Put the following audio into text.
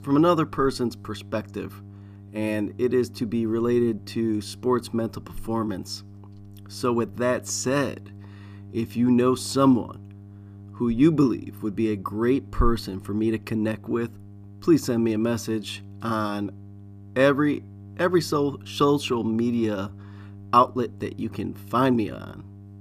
from another person's perspective, and it is to be related to sports mental performance. So with that said, if you know someone who you believe would be a great person for me to connect with, please send me a message on every every social media outlet that you can find me on